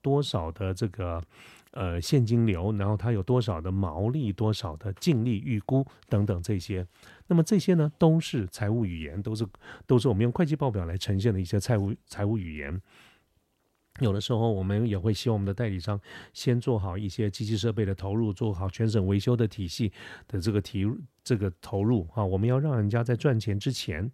多少的这个呃现金流，然后它有多少的毛利，多少的净利预估等等这些，那么这些呢，都是财务语言，都是都是我们用会计报表来呈现的一些财务财务语言。有的时候，我们也会希望我们的代理商先做好一些机器设备的投入，做好全省维修的体系的这个提这个投入啊。我们要让人家在赚钱之前